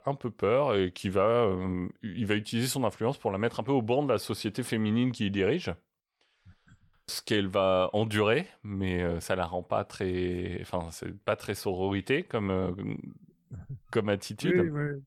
un peu peur et qui va, euh, il va utiliser son influence pour la mettre un peu au bord de la société féminine qu'il y dirige. Ce qu'elle va endurer, mais euh, ça la rend pas très, enfin, c'est pas très sororité, comme, euh, comme attitude. Oui,